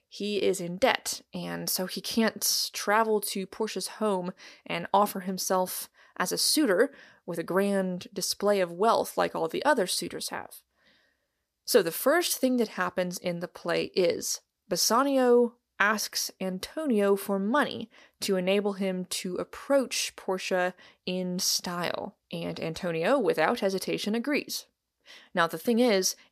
he is in debt, and so he can't travel to Portia's home and offer himself as a suitor with a grand display of wealth like all the other suitors have. So, the first thing that happens in the play is Bassanio. Asks Antonio for money to enable him to approach Portia in style, and Antonio, without hesitation, agrees. Now, the thing is,